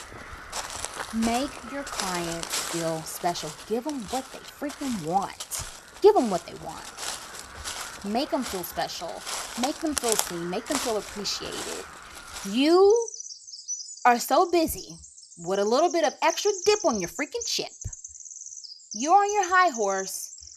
Make your clients feel special. Give them what they freaking want. Give them what they want. Make them feel special. Make them feel seen. Make them feel appreciated. You are so busy with a little bit of extra dip on your freaking chip. You're on your high horse